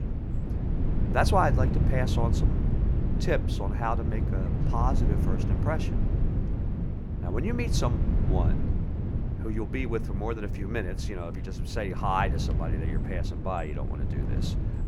That's why I'd like to pass on some tips on how to make a positive first impression. Now, when you meet someone who you'll be with for more than a few minutes, you know, if you just say hi to somebody that you're passing by, you don't want to do this.